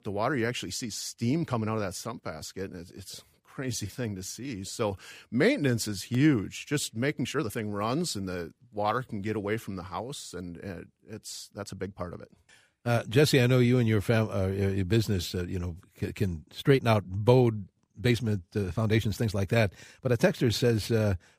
the water. You actually see steam coming out of that sump basket, and it's, it's a crazy thing to see. So maintenance is huge. Just making sure the thing runs and the water can get away from the house, and, and it's that's a big part of it. Uh, Jesse, I know you and your family, uh, your business, uh, you know, c- can straighten out bowed. Basement uh, foundations, things like that. But a texter says, uh,